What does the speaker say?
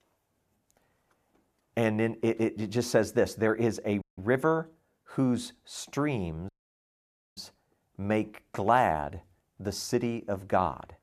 And then it, it just says this: there is a river whose streams make glad the city of God,